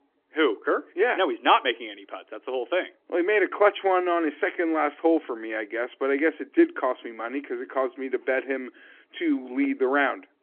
who kirk yeah no he's not making any putts that's the whole thing well he made a clutch one on his second last hole for me i guess but i guess it did cost me money cuz cause it caused me to bet him to lead the round